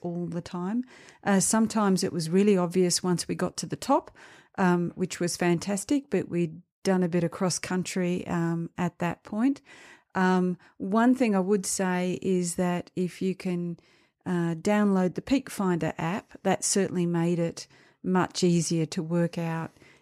all the time. Uh, sometimes it was really obvious once we got to the top, um, which was fantastic. But we'd done a bit of cross country um, at that point. Um, one thing I would say is that if you can, uh, download the peak finder app, that certainly made it much easier to work out